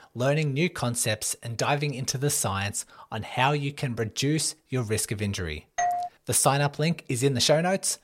learning new concepts and diving into the science on how you can reduce your risk of injury. The sign up link is in the show notes,